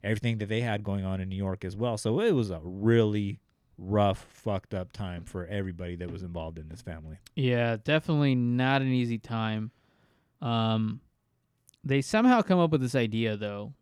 everything that they had going on in new york as well so it was a really rough fucked up time for everybody that was involved in this family yeah definitely not an easy time um they somehow come up with this idea though